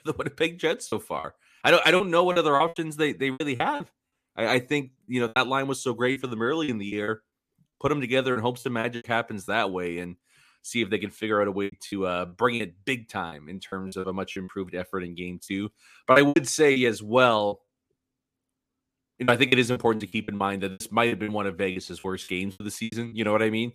the Winnipeg Jets so far. I don't I don't know what other options they, they really have. I, I think you know that line was so great for them early in the year. Put them together and hope some magic happens that way. And see if they can figure out a way to uh, bring it big time in terms of a much improved effort in game two but i would say as well you know i think it is important to keep in mind that this might have been one of vegas's worst games of the season you know what i mean